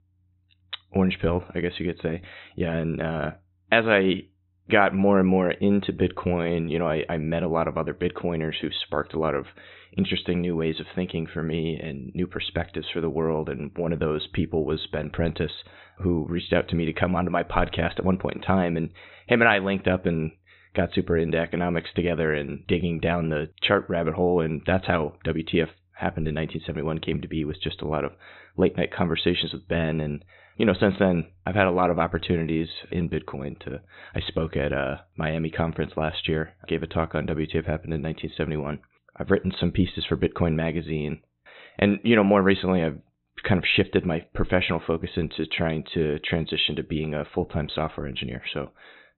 orange pill i guess you could say yeah and uh, as i got more and more into bitcoin you know I, I met a lot of other bitcoiners who sparked a lot of interesting new ways of thinking for me and new perspectives for the world and one of those people was ben prentice who reached out to me to come onto my podcast at one point in time and him and i linked up and got super into economics together and digging down the chart rabbit hole and that's how wtf happened in 1971 came to be with just a lot of late night conversations with ben and you know, since then I've had a lot of opportunities in Bitcoin. To I spoke at a Miami conference last year. Gave a talk on WTF happened in 1971. I've written some pieces for Bitcoin Magazine, and you know, more recently I've kind of shifted my professional focus into trying to transition to being a full-time software engineer. So